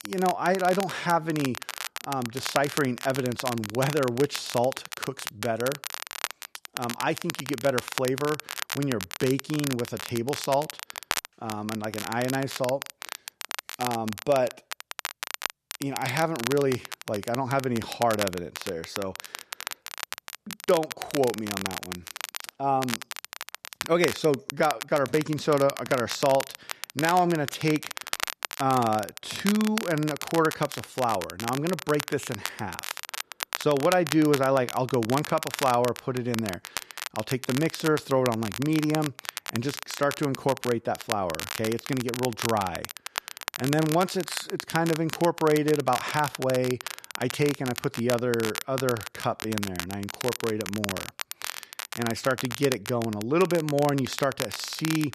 you know, I I don't have any um, deciphering evidence on whether which salt cooks better. Um, I think you get better flavor when you're baking with a table salt um, and like an ionized salt. Um, but you know, I haven't really like I don't have any hard evidence there, so don't quote me on that one um okay so got got our baking soda i got our salt now i'm gonna take uh two and a quarter cups of flour now i'm gonna break this in half so what i do is i like i'll go one cup of flour put it in there i'll take the mixer throw it on like medium and just start to incorporate that flour okay it's gonna get real dry and then once it's it's kind of incorporated about halfway i take and i put the other other cup in there and i incorporate it more and I start to get it going a little bit more, and you start to see